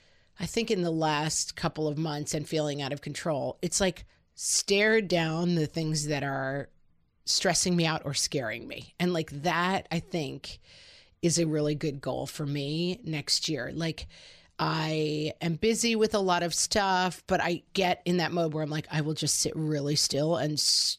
I think in the last couple of months and feeling out of control, it's like stare down the things that are stressing me out or scaring me. And like that, I think is a really good goal for me next year. Like I am busy with a lot of stuff, but I get in that mode where I'm like, I will just sit really still and